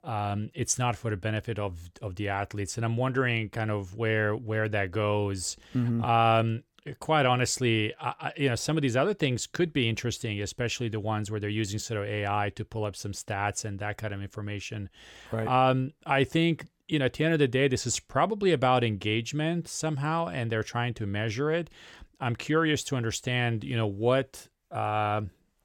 it's not for the benefit of of the athletes, and I'm wondering kind of where where that goes mm-hmm. um, quite honestly I, you know some of these other things could be interesting, especially the ones where they're using sort of AI to pull up some stats and that kind of information right. um, I think you know at the end of the day, this is probably about engagement somehow, and they're trying to measure it. I'm curious to understand, you know, what uh,